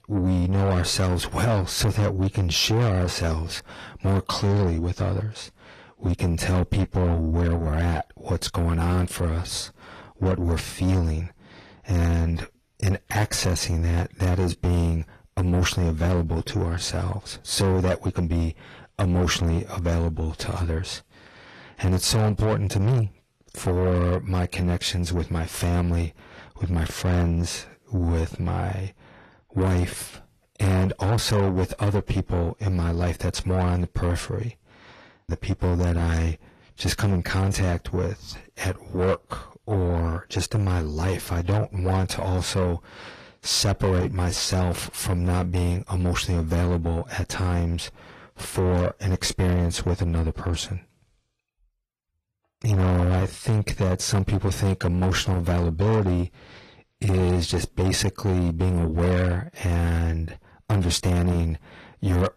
we know ourselves well so that we can share ourselves more clearly with others. We can tell people where we're at, what's going on for us, what we're feeling. And in accessing that, that is being emotionally available to ourselves so that we can be. Emotionally available to others. And it's so important to me for my connections with my family, with my friends, with my wife, and also with other people in my life that's more on the periphery. The people that I just come in contact with at work or just in my life. I don't want to also separate myself from not being emotionally available at times. For an experience with another person, you know, I think that some people think emotional availability is just basically being aware and understanding your